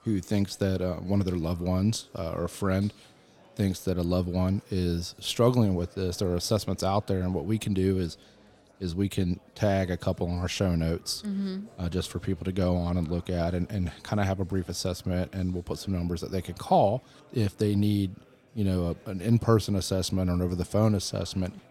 who thinks that uh, one of their loved ones uh, or a friend thinks that a loved one is struggling with this there are assessments out there and what we can do is is we can tag a couple on our show notes mm-hmm. uh, just for people to go on and look at and, and kind of have a brief assessment and we'll put some numbers that they can call if they need you know, a, an in person assessment or an over the phone assessment.